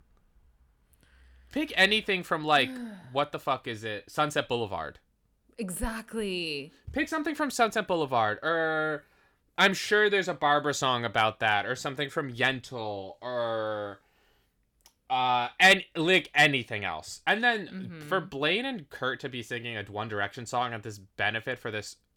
pick anything from like what the fuck is it sunset boulevard exactly pick something from sunset boulevard or i'm sure there's a barber song about that or something from yentl or uh and like anything else and then mm-hmm. for blaine and kurt to be singing a one direction song at this benefit for this